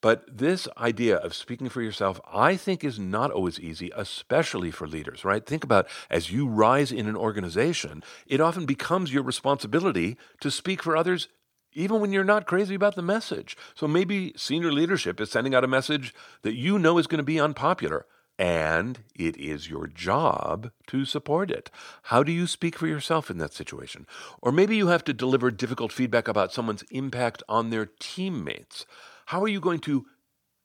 But this idea of speaking for yourself, I think, is not always easy, especially for leaders, right? Think about as you rise in an organization, it often becomes your responsibility to speak for others, even when you're not crazy about the message. So maybe senior leadership is sending out a message that you know is going to be unpopular. And it is your job to support it. How do you speak for yourself in that situation? Or maybe you have to deliver difficult feedback about someone's impact on their teammates. How are you going to